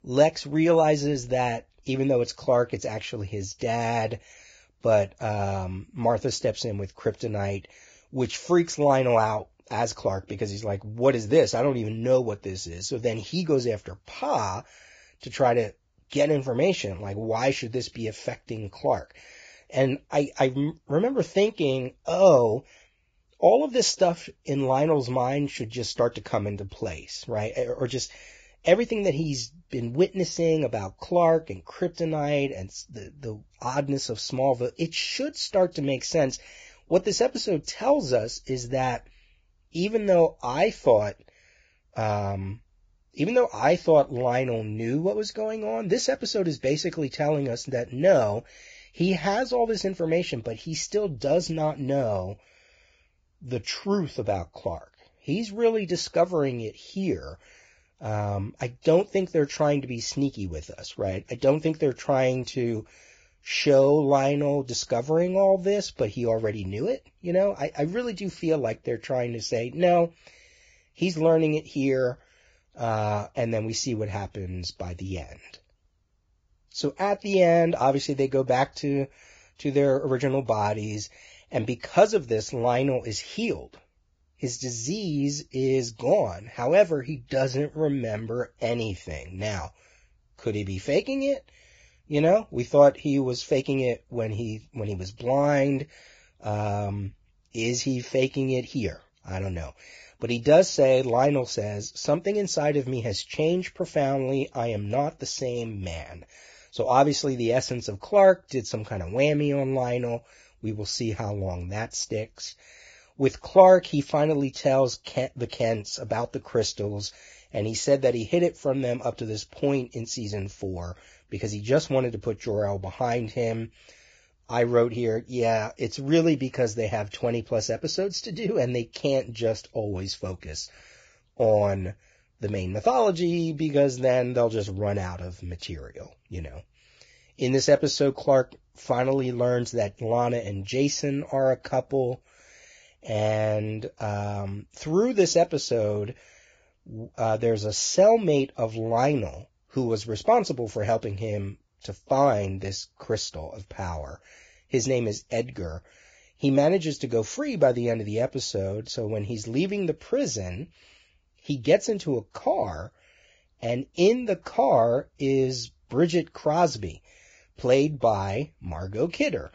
Lex realizes that even though it's Clark, it's actually his dad, but um Martha steps in with kryptonite which freaks Lionel out as Clark, because he's like, what is this? I don't even know what this is. So then he goes after Pa to try to get information. Like, why should this be affecting Clark? And I, I remember thinking, oh, all of this stuff in Lionel's mind should just start to come into place, right? Or just everything that he's been witnessing about Clark and Kryptonite and the the oddness of Smallville, it should start to make sense. What this episode tells us is that. Even though I thought, um, even though I thought Lionel knew what was going on, this episode is basically telling us that no, he has all this information, but he still does not know the truth about Clark. He's really discovering it here. Um, I don't think they're trying to be sneaky with us, right? I don't think they're trying to show lionel discovering all this but he already knew it you know I, I really do feel like they're trying to say no he's learning it here uh, and then we see what happens by the end so at the end obviously they go back to to their original bodies and because of this lionel is healed his disease is gone however he doesn't remember anything now could he be faking it you know we thought he was faking it when he when he was blind um is he faking it here i don't know but he does say lionel says something inside of me has changed profoundly i am not the same man. so obviously the essence of clark did some kind of whammy on lionel we will see how long that sticks with clark he finally tells Kent, the kents about the crystals and he said that he hid it from them up to this point in season four. Because he just wanted to put Jor-El behind him. I wrote here, yeah, it's really because they have 20 plus episodes to do and they can't just always focus on the main mythology because then they'll just run out of material, you know. In this episode, Clark finally learns that Lana and Jason are a couple. And um, through this episode, uh, there's a cellmate of Lionel. Who was responsible for helping him to find this crystal of power? His name is Edgar. He manages to go free by the end of the episode. So, when he's leaving the prison, he gets into a car, and in the car is Bridget Crosby, played by Margot Kidder,